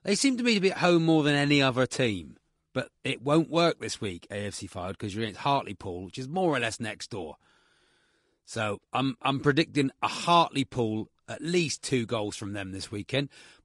They seem to me to be at home more than any other team, but it won't work this week. AFC fired because you're against Pool, which is more or less next door. So I'm I'm predicting a pool, at least two goals from them this weekend.